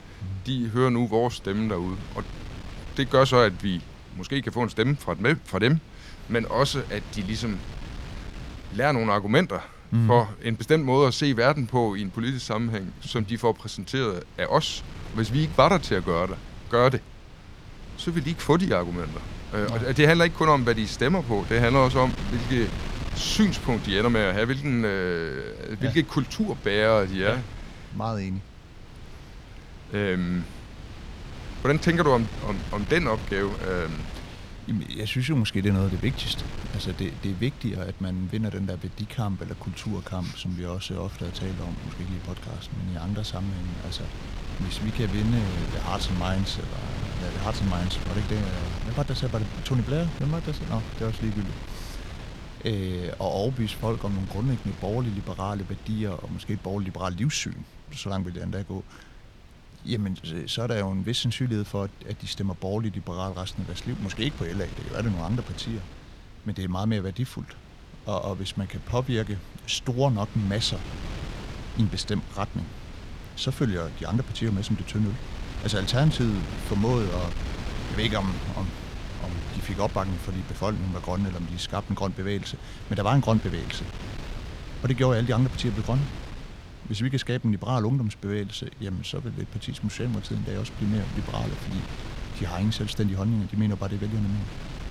de hører nu vores stemme derude. Og det gør så, at vi måske kan få en stemme fra dem, fra dem, men også, at de ligesom lærer nogle argumenter mm. for en bestemt måde at se verden på i en politisk sammenhæng, som de får præsenteret af os. Og hvis vi ikke var der til at gøre det, gør det så vil de ikke få de argumenter. Nej. Og det handler ikke kun om, hvad de stemmer på, det handler også om, hvilke synspunkt de ender med at have, hvilken, ja. hvilke kulturbærer de er. Ja, meget enig øhm Hvordan tænker du om, om, om den opgave? Øhm. Jamen, jeg synes jo måske, det er noget af det vigtigste. Altså, det, det er vigtigere, at man vinder den der værdikamp eller kulturkamp, som vi også ofte har talt om, måske ikke lige i podcasten, men i andre sammenhæng. Altså, hvis vi kan vinde The Hearts and Minds, eller, ja, The Hearts and Minds, var det ikke det? Hvem var det, der sagde? Var det Tony Blair? Hvem var det, der sagde? Nå, det er også ligegyldigt. Og øh, overbevise folk om nogle grundlæggende borgerlige, liberale værdier, og måske et borgerligt, liberalt livssyn. Så langt vil det endda gå jamen, så er der jo en vis sandsynlighed for, at de stemmer borgerligt i de resten af deres liv. Måske ikke på LA, det kan være, at det er nogle andre partier, men det er meget mere værdifuldt. Og, og hvis man kan påvirke store nok masser i en bestemt retning, så følger de andre partier med som det tynde øl. Altså Alternativet formåede at... Jeg ved ikke, om, om, om de fik opbakning, fordi befolkningen var grønne, eller om de skabte en grøn bevægelse, men der var en grøn bevægelse. Og det gjorde, at alle de andre partier blev grønne. Hvis vi kan skabe en liberal ungdomsbevægelse, jamen så vil et Museum og Tiden da også blive mere liberale, fordi de har ingen selvstændige holdninger. De mener bare det, vælgerne mener.